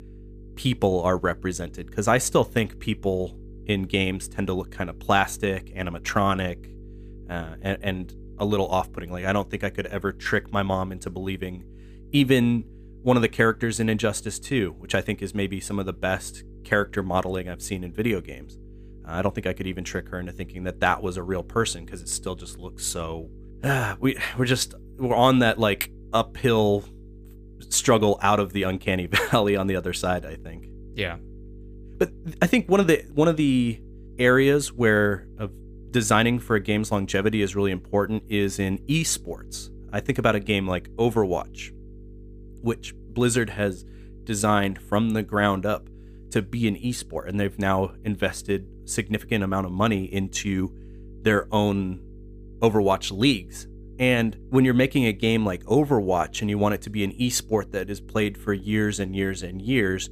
people are represented. Because I still think people in games tend to look kind of plastic, animatronic, uh, and, and a little off-putting like i don't think i could ever trick my mom into believing even one of the characters in injustice 2 which i think is maybe some of the best character modeling i've seen in video games uh, i don't think i could even trick her into thinking that that was a real person because it still just looks so uh, we we're just we're on that like uphill struggle out of the uncanny valley on the other side i think yeah but i think one of the one of the areas where of designing for a game's longevity is really important is in esports. I think about a game like Overwatch which Blizzard has designed from the ground up to be an esport and they've now invested significant amount of money into their own Overwatch leagues. And when you're making a game like Overwatch and you want it to be an esport that is played for years and years and years,